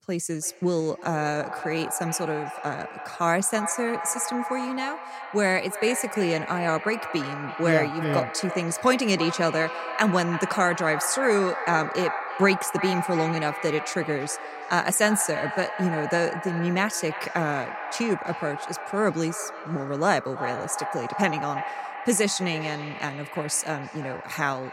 places will uh, create some sort of uh, car sensor system for you now, where it's basically an IR brake beam where yeah, you've yeah, got yeah. two things pointing at each other, and when the car drives through, um, it breaks the beam for long enough that it triggers uh, a sensor. But you know the the pneumatic uh, tube approach is probably more reliable realistically, depending on positioning and and of course um you know how